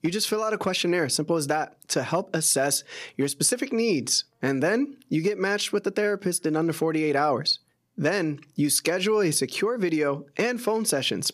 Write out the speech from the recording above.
you just fill out a questionnaire simple as that to help assess your specific needs and then you get matched with a the therapist in under 48 hours then you schedule a secure video and phone sessions.